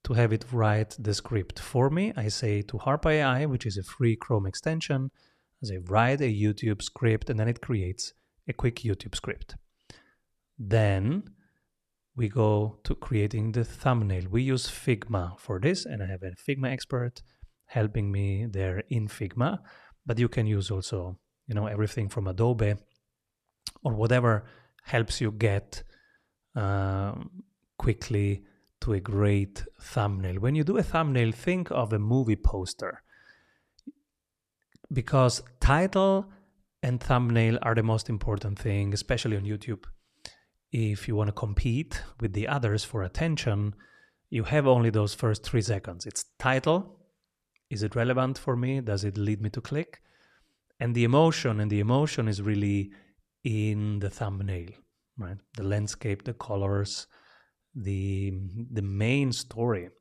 to have it write the script for me i say to harp ai which is a free chrome extension they write a youtube script and then it creates a quick youtube script then we go to creating the thumbnail we use figma for this and i have a figma expert helping me there in figma but you can use also you know everything from adobe or whatever helps you get um, quickly to a great thumbnail when you do a thumbnail think of a movie poster because title and thumbnail are the most important thing especially on youtube if you want to compete with the others for attention, you have only those first three seconds. It's title, is it relevant for me? Does it lead me to click? And the emotion, and the emotion is really in the thumbnail, right? The landscape, the colors, the, the main story